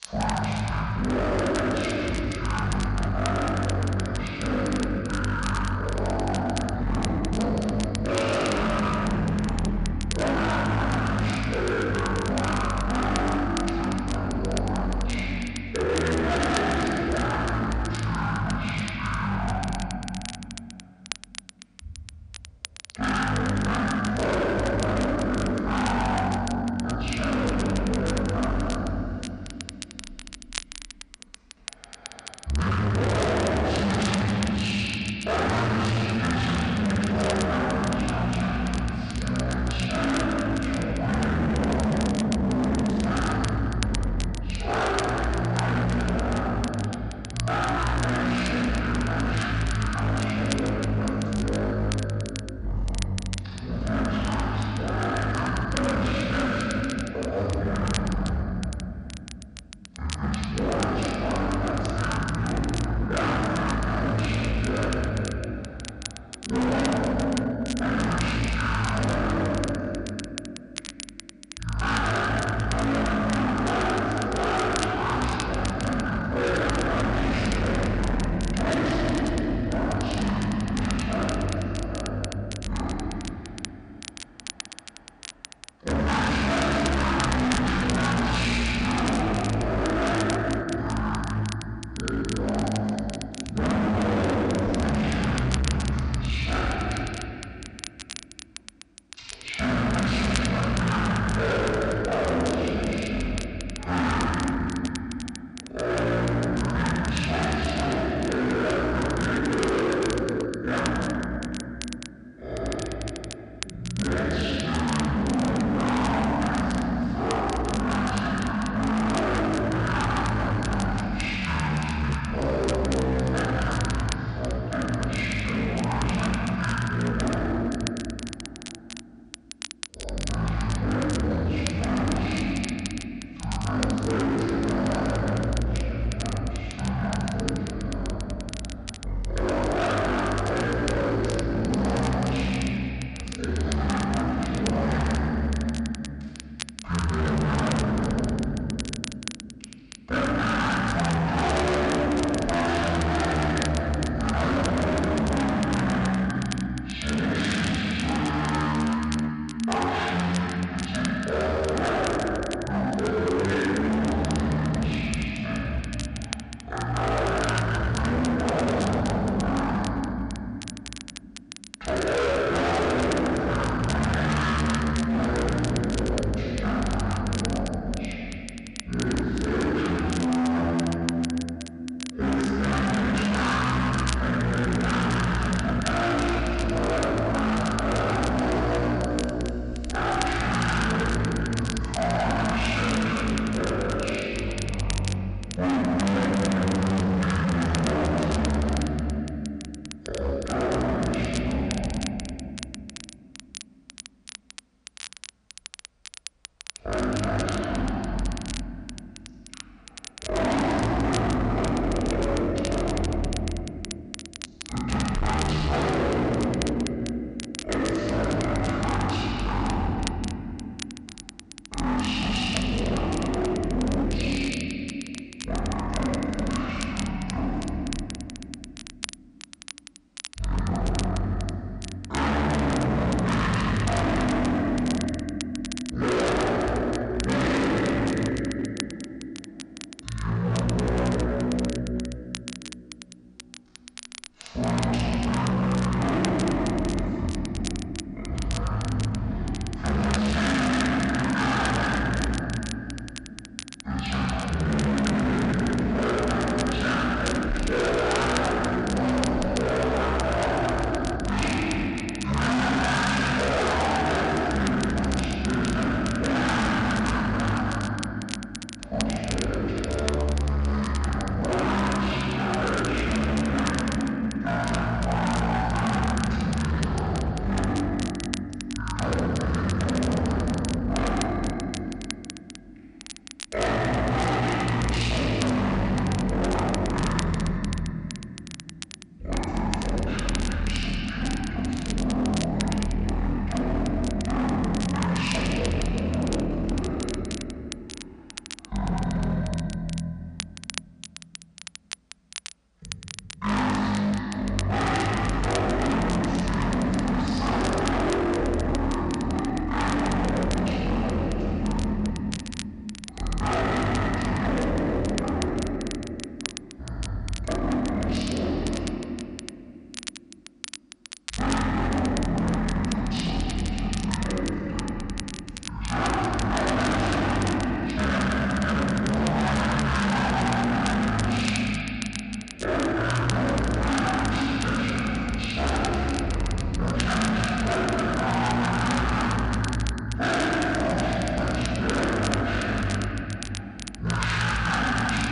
people out that's confusing to them like you still have a beating heart and yeah. working body still breathing are you gonna just call me brain dead and take my organs all of that is playing into the sphere that you won't get proper medical care and so mm. we won't donate meanwhile it's interesting it's i think it's it's a cool topic because there's a confluence of it's a real world, world thing mm. it's happening in real time many of us like you mentioned you know someone with one Mm-hmm. With a transplant, I think most of us probably do. I think it's widespread enough. You, yeah. you likely know someone, or at least you, uh, you may not know that they have had a transplant, but you probably know, you know someone. someone who does have one, right? Secretly, it just hasn't come out. Yeah. Okay, so that's mandated choice. Yeah, uh, that maybe won't work. What about presumed consent? So this is, would be an opt out system. Hey, uh, we get the sense that a lot of people are like. Uh, once they were aware of the different factoids that we laid out at the beginning, like there's a scarcity problem, and you confront them with stories of people that are losing loved ones because, yep. through no fault of their own, sometimes through their fault of their own, mm-hmm. are having health problems with their organs. If only they could have this organ, people would be on board. But they get freaked out if you pressure them, and they don't go out of their way to do it. So let's just say, actually, it's an opt out. You're all already in the system, and now you can go out of your way to opt out if you really don't want to donate your organs. Won't fault you for it. Hopefully we'll train the little ladies at the desk to not raise an eyebrow at you. You won't incur any social costs. Mm-hmm. But you'll, you'll be legally allowed to opt out of this program. How does that strike you? I reckon that I'd have a hard time. It depends how upfront and transparent a system like that was when it got pushed through government. You know, mm-hmm. everyone would need to know why. Well, you would want for it to be, uh, yeah, let me think about articulating mm-hmm. it right. Because it's a, again, like, it's a cool topic. It's like applied, eth- we're applying our ethics. Yep. There if, are these higher ethical principles at play between like personal autonomy and rights, and also like there's a greater good to be had. Yep. You don't need the organ. Right. I'm imagining somebody who might be like a conscientious objector for whatever reason they don't they would be someone who would opt out who if i'm imagining how they would feel if they found out one day that everyone has been opted in and now they need to go and opt out hmm. but it was like they never really consented to the opt-in exactly you know okay. what i'm saying so the the worry here is uh, you don't get explicit consent mm-hmm. which is at the very beginning that first principle i mentioned we should get